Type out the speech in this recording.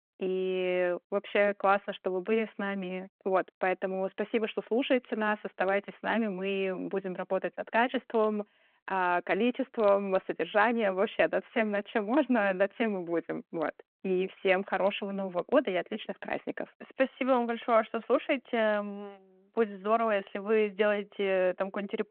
И вообще классно, что вы были с нами. Вот, поэтому спасибо, что слушаете нас. Оставайтесь с нами. Мы будем работать над качеством количество, содержание, вообще над всем, над чем можно, над тем мы будем. Вот. И всем хорошего Нового года и отличных праздников. Спасибо вам большое, что слушаете. Будет здорово, если вы сделаете там какой-нибудь